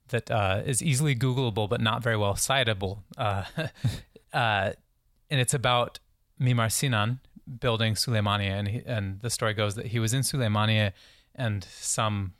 that uh, is easily Googleable but not very well citable, uh, uh, and it's about Mimar Sinan building Suleimania. and he, And the story goes that he was in Suleimania and some